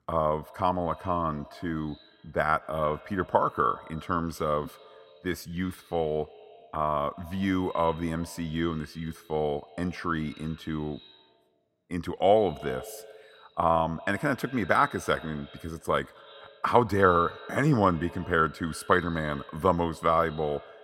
of Kamala Khan to that of Peter Parker in terms of this youthful uh, view of the MCU and this youthful entry into into all of this. Um, and it kind of took me back a second because it's like, how dare anyone be compared to Spider Man, the most valuable